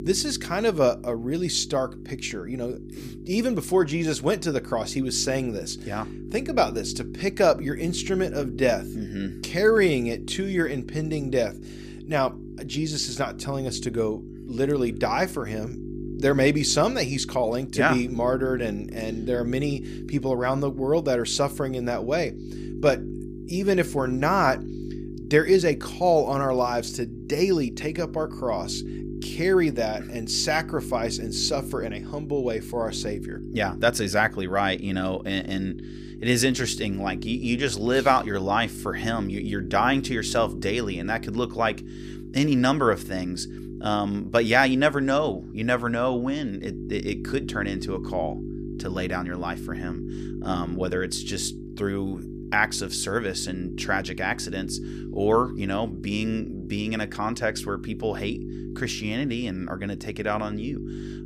this is kind of a, a really stark picture you know even before jesus went to the cross he was saying this yeah think about this to pick up your instrument of death mm-hmm. carrying it to your impending death now jesus is not telling us to go literally die for him there may be some that he's calling to yeah. be martyred and and there are many people around the world that are suffering in that way but even if we're not there is a call on our lives to daily take up our cross carry that and sacrifice and suffer in a humble way for our savior yeah that's exactly right you know and, and it is interesting like you, you just live out your life for him you, you're dying to yourself daily and that could look like any number of things um, but yeah you never know you never know when it, it, it could turn into a call to lay down your life for him um, whether it's just through acts of service and tragic accidents or you know being being in a context where people hate christianity and are going to take it out on you